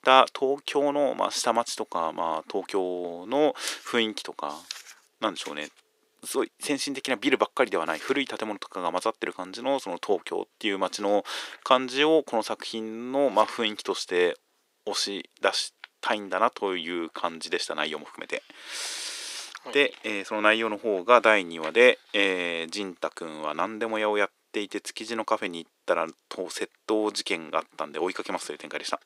た東京の、まあ、下町とか、まあ、東京の雰囲気とかなんでしょうねすごい先進的なビルばっかりではない古い建物とかが混ざってる感じの,その東京っていう町の感じをこの作品の、まあ、雰囲気として押し出して。いいんだなという感じでした内容も含めてで、うんえー、その内容の方が第2話で陣太君は何でも屋をやっていて築地のカフェに行ったらと窃盗事件があったんで追いかけますという展開でし